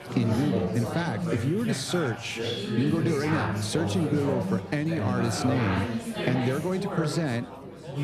In Google. In fact, if you were to search, you can go do it right now. Search in Google for any artist's name, and they're going to present